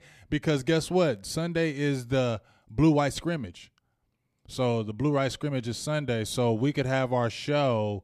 because guess what? Sunday is the blue white scrimmage so the blue white scrimmage is sunday so we could have our show